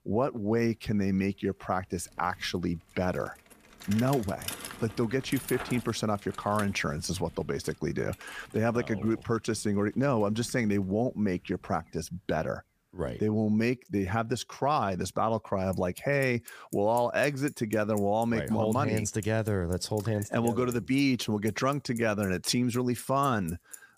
What way can they make your practice actually better? No way. Like they'll get you fifteen percent off your car insurance is what they'll basically do. They have like no. a group purchasing, or no, I'm just saying they won't make your practice better. Right? They will make. They have this cry, this battle cry of like, "Hey, we'll all exit together. We'll all make right. more hold money." Hands together. Let's hold hands. together. And we'll go to the beach and we'll get drunk together, and it seems really fun.